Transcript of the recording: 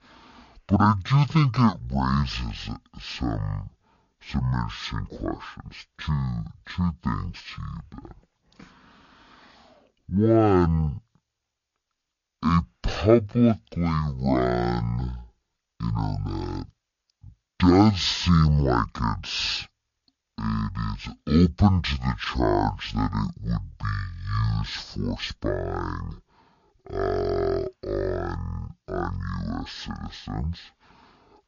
But I do think it raises some some interesting questions. Two two things to you, Ben. One, a publicly run internet does seem like it's it is open to the charge that it would be used for spying uh, on on U.S. citizens,